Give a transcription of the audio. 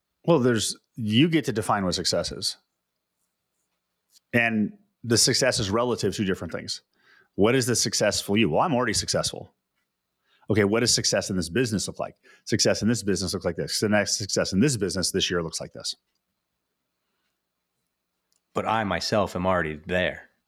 Well, there's, you get to define what success is. And the success is relative to different things. What is the success for you? Well, I'm already successful. Okay. What does success in this business look like? Success in this business looks like this. The so next success in this business this year looks like this but i myself am already there